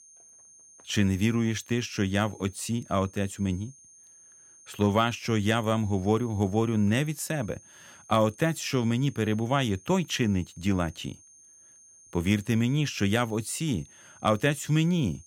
Чи не віруєш ти, що я в Отці, а Отець у мені? Слова, що я вам говорю, говорю не від себе, а отець, що в мені перебуває, той чинить діла ті. Повірте мені, що я в Отці, а отець в мені.